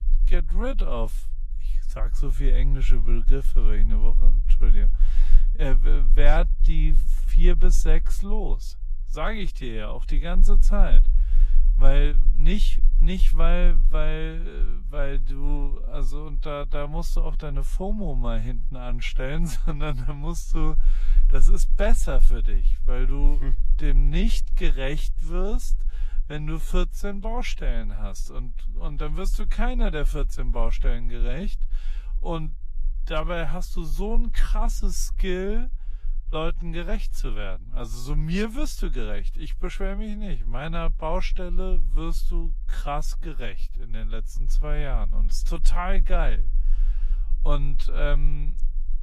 Get rid of. Ich sage so viel englische Begriffe weil ich eine Woche. Entschuldigung. Äh, wert die vier bis sechs los. Sage ich dir ja auch die ganze Zeit. Weil nicht nicht weil weil weil du also und da da musst du auch deine FOMO mal hinten anstellen, sondern da musst du. Das ist besser für dich, weil du dem nicht gerecht wirst, wenn du 14 Baustellen hast und und dann wirst du keiner der 14 Baustellen gerecht und dabei hast du so ein krasses Skill, Leuten gerecht zu werden. Also so mir wirst du gerecht. Ich beschwere mich nicht. Meiner Baustelle wirst du krass gerecht in den letzten zwei Jahren. Und das ist total geil. Und, ähm,